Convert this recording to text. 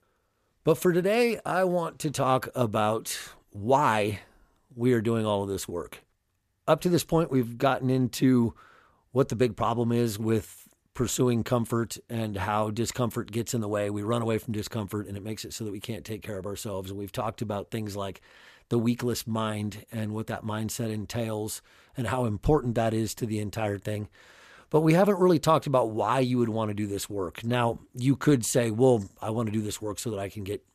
but for today i want to talk about why we are doing all of this work up to this point we've gotten into what the big problem is with Pursuing comfort and how discomfort gets in the way. We run away from discomfort and it makes it so that we can't take care of ourselves. And we've talked about things like the weakless mind and what that mindset entails and how important that is to the entire thing. But we haven't really talked about why you would want to do this work. Now, you could say, well, I want to do this work so that I can get